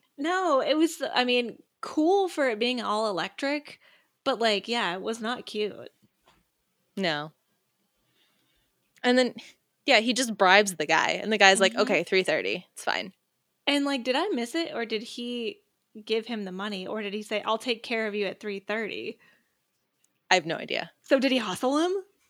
no it was i mean cool for it being all electric but like yeah it was not cute no and then yeah he just bribes the guy and the guy's mm-hmm. like okay 3.30 it's fine and like, did I miss it or did he give him the money? Or did he say, I'll take care of you at three thirty? I have no idea. So did he hustle him?